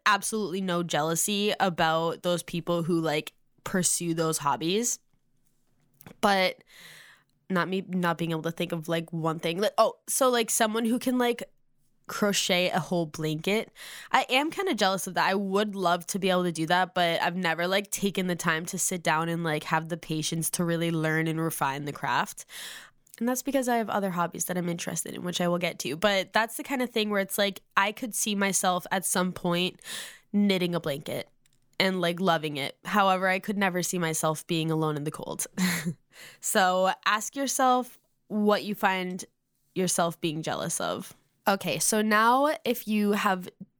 absolutely no jealousy about those people who like pursue those hobbies. But not me not being able to think of like one thing. Like oh, so like someone who can like crochet a whole blanket. I am kind of jealous of that. I would love to be able to do that, but I've never like taken the time to sit down and like have the patience to really learn and refine the craft. And that's because I have other hobbies that I'm interested in, which I will get to. But that's the kind of thing where it's like I could see myself at some point knitting a blanket and like loving it. However, I could never see myself being alone in the cold. so ask yourself what you find yourself being jealous of. Okay, so now if you have.